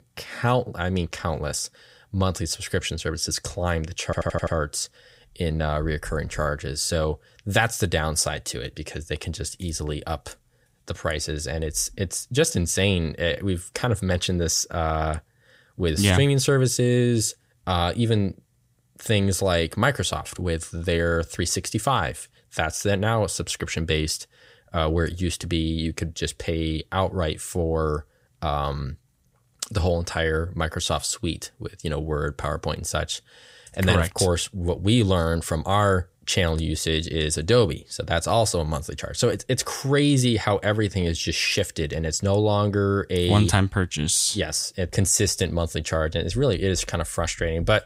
count—I mean, countless—monthly subscription services climb the charts in uh, reoccurring charges. So that's the downside to it, because they can just easily up the prices, and it's—it's it's just insane. It, we've kind of mentioned this uh, with yeah. streaming services, uh, even things like Microsoft with their 365. That's that now a subscription based, uh, where it used to be you could just pay outright for um, the whole entire Microsoft suite with you know Word, PowerPoint, and such. And Correct. then of course, what we learned from our channel usage is Adobe. So that's also a monthly charge. So it's it's crazy how everything has just shifted, and it's no longer a one time purchase. Yes, a consistent monthly charge, and it's really it is kind of frustrating. But